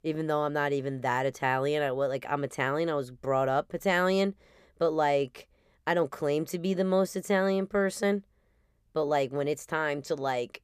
Even though I'm not even that Italian. I, like, I'm Italian. I was brought up Italian. But, like, I don't claim to be the most Italian person. But, like, when it's time to, like,